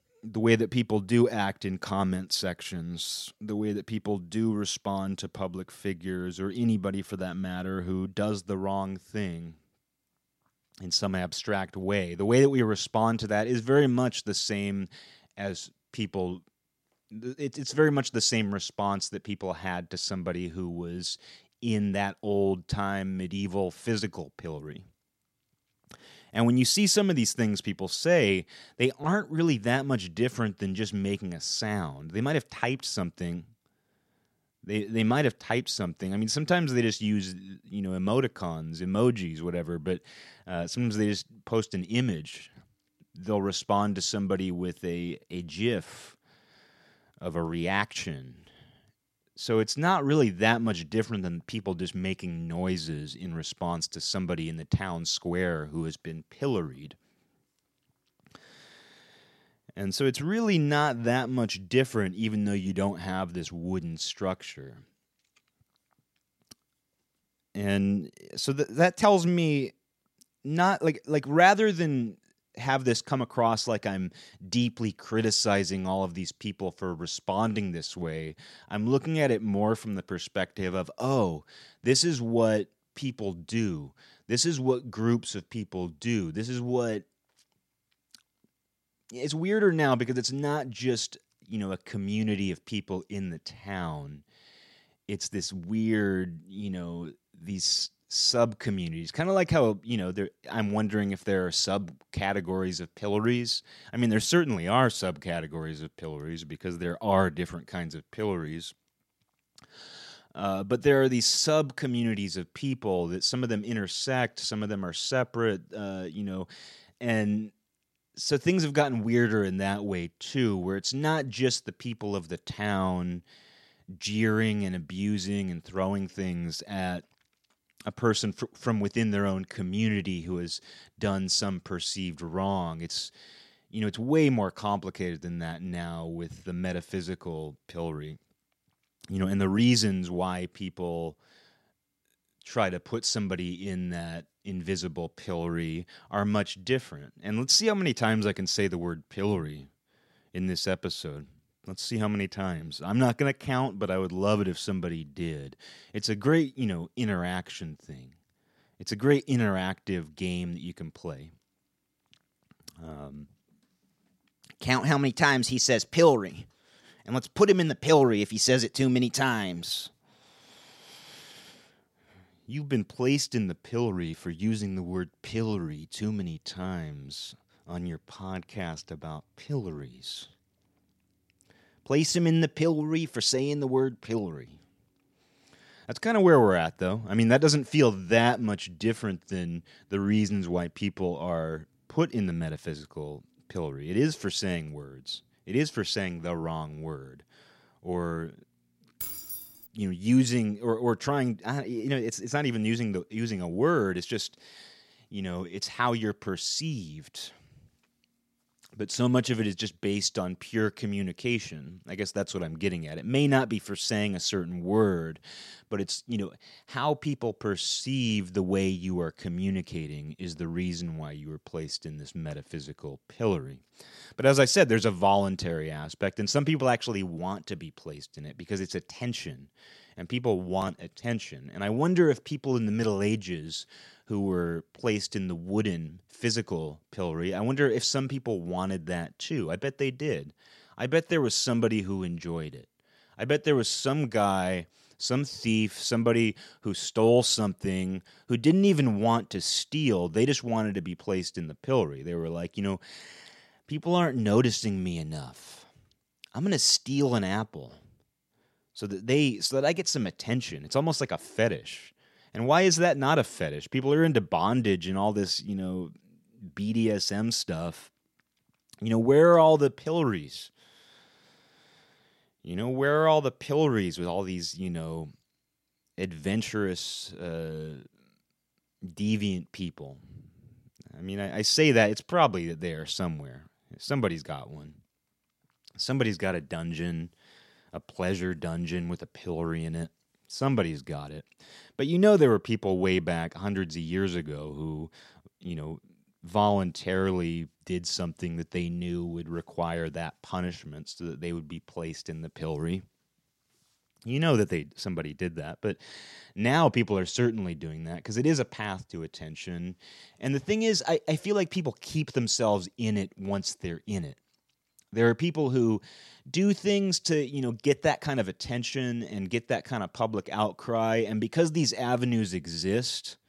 the way that people do act in comment sections, the way that people do respond to public figures or anybody for that matter who does the wrong thing in some abstract way, the way that we respond to that is very much the same as people. It's very much the same response that people had to somebody who was in that old time medieval physical pillory and when you see some of these things people say they aren't really that much different than just making a sound they might have typed something they, they might have typed something i mean sometimes they just use you know emoticons emojis whatever but uh, sometimes they just post an image they'll respond to somebody with a, a gif of a reaction so it's not really that much different than people just making noises in response to somebody in the town square who has been pilloried, and so it's really not that much different, even though you don't have this wooden structure. And so th- that tells me, not like like rather than. Have this come across like I'm deeply criticizing all of these people for responding this way. I'm looking at it more from the perspective of, oh, this is what people do. This is what groups of people do. This is what. It's weirder now because it's not just, you know, a community of people in the town. It's this weird, you know, these. Sub communities, kind of like how you know, there. I'm wondering if there are subcategories of pillories. I mean, there certainly are subcategories of pillories because there are different kinds of pillories, uh, but there are these sub communities of people that some of them intersect, some of them are separate, uh, you know, and so things have gotten weirder in that way too, where it's not just the people of the town jeering and abusing and throwing things at a person fr- from within their own community who has done some perceived wrong it's you know it's way more complicated than that now with the metaphysical pillory you know and the reasons why people try to put somebody in that invisible pillory are much different and let's see how many times i can say the word pillory in this episode Let's see how many times. I'm not gonna count, but I would love it if somebody did. It's a great, you know, interaction thing. It's a great interactive game that you can play. Um, count how many times he says "pillory," and let's put him in the pillory if he says it too many times. You've been placed in the pillory for using the word "pillory" too many times on your podcast about pillories. Place him in the pillory for saying the word pillory. That's kind of where we're at, though. I mean, that doesn't feel that much different than the reasons why people are put in the metaphysical pillory. It is for saying words. It is for saying the wrong word, or you know, using or, or trying. You know, it's, it's not even using the using a word. It's just you know, it's how you're perceived but so much of it is just based on pure communication i guess that's what i'm getting at it may not be for saying a certain word but it's you know how people perceive the way you are communicating is the reason why you are placed in this metaphysical pillory but as i said there's a voluntary aspect and some people actually want to be placed in it because it's attention and people want attention and i wonder if people in the middle ages who were placed in the wooden physical pillory. I wonder if some people wanted that too. I bet they did. I bet there was somebody who enjoyed it. I bet there was some guy, some thief, somebody who stole something, who didn't even want to steal. They just wanted to be placed in the pillory. They were like, you know, people aren't noticing me enough. I'm going to steal an apple so that they so that I get some attention. It's almost like a fetish and why is that not a fetish? people are into bondage and all this, you know, bdsm stuff. you know, where are all the pillories? you know, where are all the pillories with all these, you know, adventurous, uh, deviant people? i mean, i, I say that it's probably that they somewhere. somebody's got one. somebody's got a dungeon, a pleasure dungeon with a pillory in it somebody's got it but you know there were people way back hundreds of years ago who you know voluntarily did something that they knew would require that punishment so that they would be placed in the pillory you know that they somebody did that but now people are certainly doing that because it is a path to attention and the thing is I, I feel like people keep themselves in it once they're in it there are people who do things to, you know, get that kind of attention and get that kind of public outcry. And because these avenues exist,